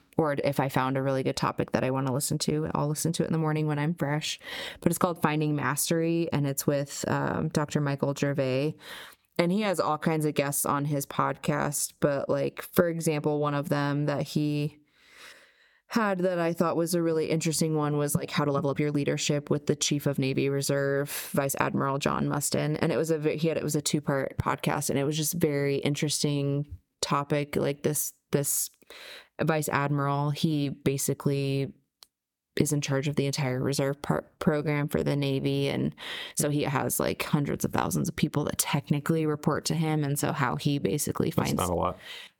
or if i found a really good topic that i want to listen to i'll listen to it in the morning when i'm fresh but it's called finding mastery and it's with um, dr michael gervais and he has all kinds of guests on his podcast, but like for example, one of them that he had that I thought was a really interesting one was like how to level up your leadership with the Chief of Navy Reserve Vice Admiral John Mustin, and it was a he had it was a two part podcast, and it was just very interesting topic. Like this this Vice Admiral, he basically is in charge of the entire reserve par- program for the navy and so he has like hundreds of thousands of people that technically report to him and so how he basically finds a lot.